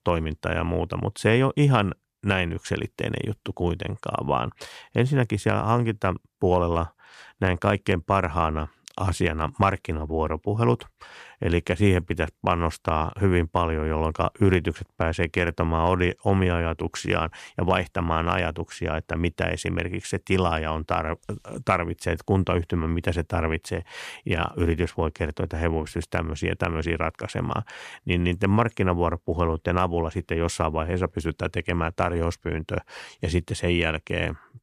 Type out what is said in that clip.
toimintaa ja muuta, mutta se ei ole ihan näin ykselitteinen juttu kuitenkaan, vaan ensinnäkin siellä hankintapuolella näin kaikkein parhaana asiana markkinavuoropuhelut. Eli siihen pitäisi panostaa hyvin paljon, jolloin yritykset pääsee kertomaan odi, omia ajatuksiaan ja vaihtamaan ajatuksia, että mitä esimerkiksi se tilaaja on tar- tarvitsee, että kuntayhtymä, mitä se tarvitsee. Ja yritys voi kertoa, että he voisivat siis tämmöisiä ja tämmöisiä ratkaisemaan. Niin niiden markkinavuoropuheluiden avulla sitten jossain vaiheessa pystytään tekemään tarjouspyyntö ja sitten sen jälkeen